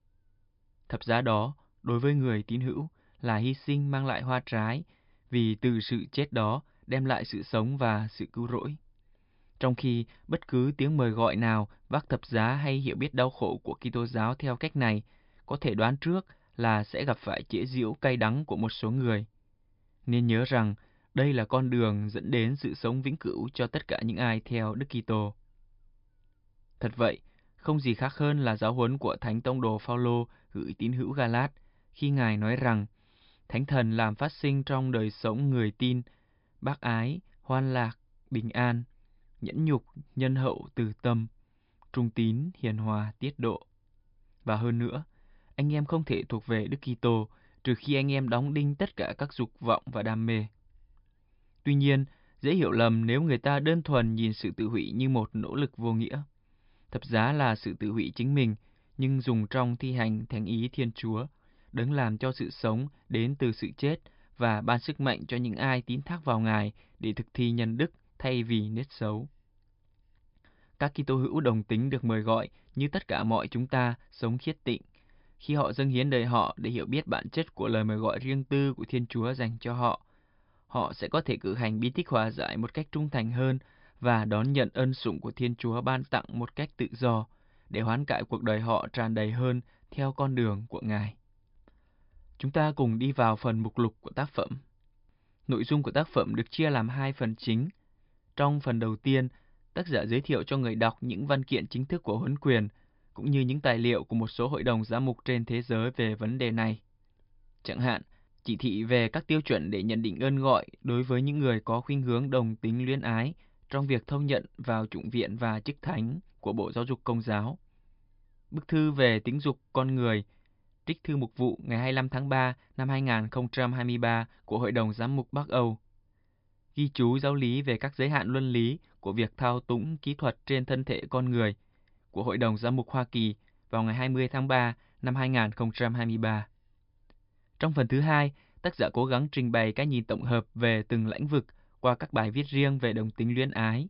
Thập giá đó, đối với người tín hữu, là hy sinh mang lại hoa trái vì từ sự chết đó đem lại sự sống và sự cứu rỗi. Trong khi bất cứ tiếng mời gọi nào vác thập giá hay hiểu biết đau khổ của Kitô giáo theo cách này có thể đoán trước là sẽ gặp phải chế diễu cay đắng của một số người. Nên nhớ rằng đây là con đường dẫn đến sự sống vĩnh cửu cho tất cả những ai theo Đức Kitô. Thật vậy, không gì khác hơn là giáo huấn của Thánh Tông Đồ Phaolô gửi tín hữu Galat khi Ngài nói rằng Thánh Thần làm phát sinh trong đời sống người tin, bác ái, hoan lạc, bình an, nhẫn nhục, nhân hậu, từ tâm, trung tín, hiền hòa, tiết độ. Và hơn nữa, anh em không thể thuộc về Đức Kitô trừ khi anh em đóng đinh tất cả các dục vọng và đam mê. Tuy nhiên, dễ hiểu lầm nếu người ta đơn thuần nhìn sự tự hủy như một nỗ lực vô nghĩa. Thập giá là sự tự hủy chính mình, nhưng dùng trong thi hành thánh ý Thiên Chúa, đứng làm cho sự sống đến từ sự chết và ban sức mạnh cho những ai tín thác vào Ngài để thực thi nhân đức thay vì nết xấu. Các Kitô hữu đồng tính được mời gọi như tất cả mọi chúng ta sống khiết tịnh, khi họ dâng hiến đời họ để hiểu biết bản chất của lời mời gọi riêng tư của Thiên Chúa dành cho họ. Họ sẽ có thể cử hành bí tích hòa giải một cách trung thành hơn và đón nhận ân sủng của Thiên Chúa ban tặng một cách tự do để hoán cải cuộc đời họ tràn đầy hơn theo con đường của Ngài. Chúng ta cùng đi vào phần mục lục của tác phẩm. Nội dung của tác phẩm được chia làm hai phần chính. Trong phần đầu tiên, tác giả giới thiệu cho người đọc những văn kiện chính thức của huấn quyền cũng như những tài liệu của một số hội đồng giám mục trên thế giới về vấn đề này. Chẳng hạn, chỉ thị về các tiêu chuẩn để nhận định ơn gọi đối với những người có khuynh hướng đồng tính luyến ái trong việc thông nhận vào chủng viện và chức thánh của Bộ Giáo dục Công giáo. Bức thư về tính dục con người, trích thư mục vụ ngày 25 tháng 3 năm 2023 của Hội đồng Giám mục Bắc Âu. Ghi chú giáo lý về các giới hạn luân lý của việc thao túng kỹ thuật trên thân thể con người của Hội đồng Giám mục Hoa Kỳ vào ngày 20 tháng 3 năm 2023. Trong phần thứ hai, tác giả cố gắng trình bày cái nhìn tổng hợp về từng lĩnh vực qua các bài viết riêng về đồng tính luyến ái,